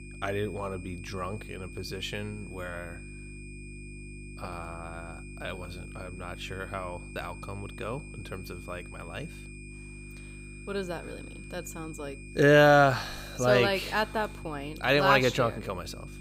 i didn't want to be drunk in a position where uh, i wasn't i'm not sure how the outcome would go in terms of like my life what does that really mean that sounds like yeah like, so like at that point i didn't want to get year. drunk and kill myself